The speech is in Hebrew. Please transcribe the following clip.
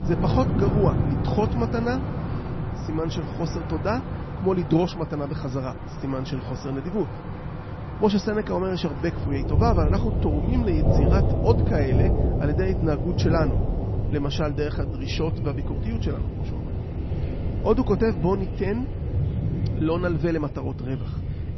זה פחות גרוע לדחות מתנה, סימן של חוסר תודה, כמו לדרוש מתנה בחזרה, סימן של חוסר נדיבות. כמו שסנקה אומר, יש הרבה כפויי טובה, אבל אנחנו תורמים ליצירת עוד כאלה על ידי ההתנהגות שלנו. למשל, דרך הדרישות והביקורתיות שלנו, כמו שהוא אמר. עוד הוא כותב, בוא ניתן, לא נלווה למטרות רווח.